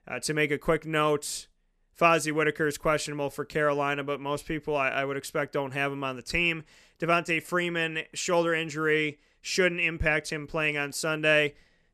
uh, to make a quick note. Fozzie Whitaker is questionable for Carolina, but most people I, I would expect don't have him on the team. Devontae Freeman, shoulder injury shouldn't impact him playing on Sunday.